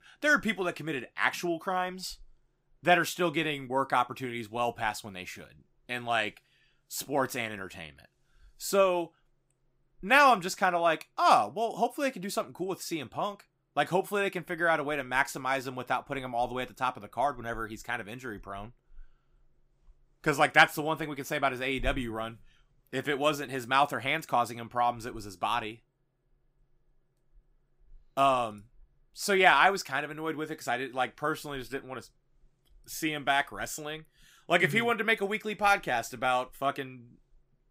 There are people that committed actual crimes. That are still getting work opportunities well past when they should, In like sports and entertainment. So now I'm just kind of like, oh well, hopefully they can do something cool with CM Punk. Like hopefully they can figure out a way to maximize him without putting him all the way at the top of the card whenever he's kind of injury prone. Because like that's the one thing we can say about his AEW run: if it wasn't his mouth or hands causing him problems, it was his body. Um. So yeah, I was kind of annoyed with it because I did like personally just didn't want to see him back wrestling like if he wanted to make a weekly podcast about fucking